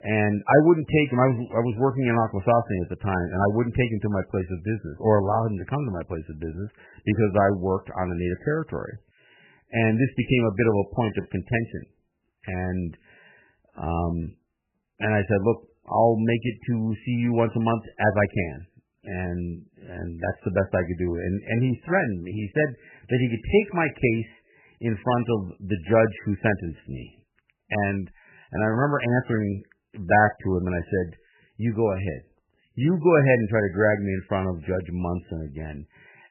And I wouldn't take him. I was I was working in Oquasosne at the time and I wouldn't take him to my place of business or allow him to come to my place of business because I worked on a native territory. And this became a bit of a point of contention. And um, and I said, Look, I'll make it to see you once a month as I can. And and that's the best I could do. And and he threatened me. He said that he could take my case in front of the judge who sentenced me. And and I remember answering back to him and i said you go ahead you go ahead and try to drag me in front of judge munson again